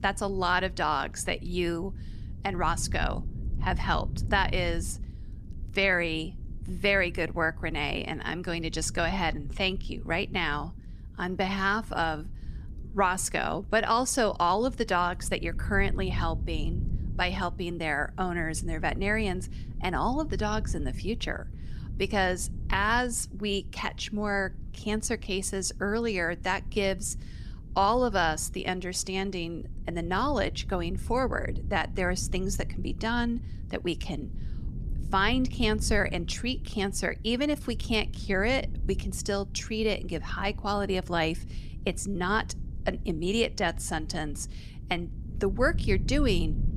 That's a lot of dogs that you and Roscoe have helped. That is very, very good work, Renee. And I'm going to just go ahead and thank you right now on behalf of Roscoe, but also all of the dogs that you're currently helping by helping their owners and their veterinarians and all of the dogs in the future. Because as we catch more cancer cases earlier that gives all of us the understanding and the knowledge going forward that there's things that can be done that we can find cancer and treat cancer even if we can't cure it we can still treat it and give high quality of life it's not an immediate death sentence and the work you're doing